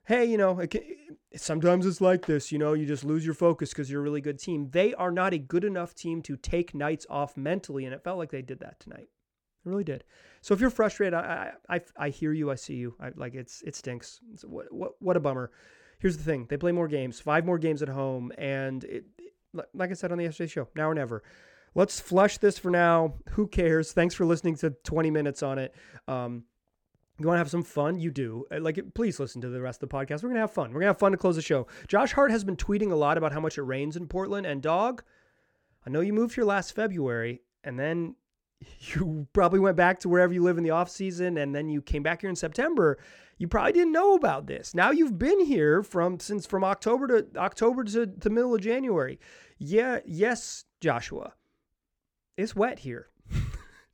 hey, you know, it can- sometimes it's like this. You know, you just lose your focus because you're a really good team. They are not a good enough team to take nights off mentally, and it felt like they did that tonight. Really did, so if you're frustrated, I I, I I hear you, I see you. I like it's it stinks. It's, what, what, what a bummer. Here's the thing: they play more games, five more games at home, and it, like I said on the yesterday show, now or never. Let's flush this for now. Who cares? Thanks for listening to 20 minutes on it. Um, you want to have some fun? You do. Like please listen to the rest of the podcast. We're gonna have fun. We're gonna have fun to close the show. Josh Hart has been tweeting a lot about how much it rains in Portland and dog. I know you moved here last February, and then you probably went back to wherever you live in the off season and then you came back here in September you probably didn't know about this now you've been here from since from October to October to the middle of January yeah yes Joshua it's wet here